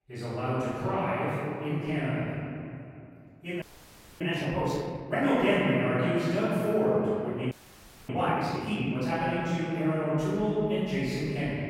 is allowed to thrive in Canada. In the National Post, Randall Denley argues Doug Ford would be wise to heed what's happening to Aaron O'Toole and Jason Kenney.